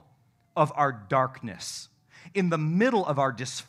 of our darkness, in the middle of our